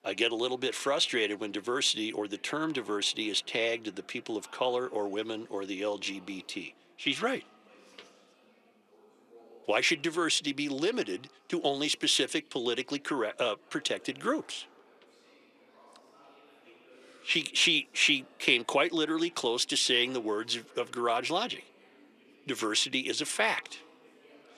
I get a little bit frustrated when diversity or the term diversity is tagged to the people of color or women or the LGBT she's right. why should diversity be limited to only specific politically correct, uh, protected groups? She, she, she came quite literally close to saying the words of, of garage logic. diversity is a fact.